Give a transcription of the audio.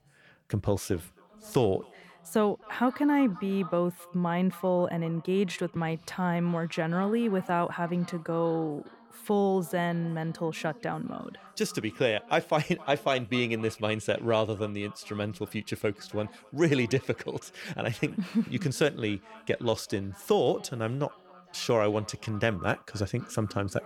compulsive. Thought. So, how can I be both mindful and engaged with my time more generally without having to go full Zen mental shutdown mode? Just to be clear, I find, I find being in this mindset rather than the instrumental, future focused one really difficult. And I think you can certainly get lost in thought. And I'm not sure I want to condemn that because I think sometimes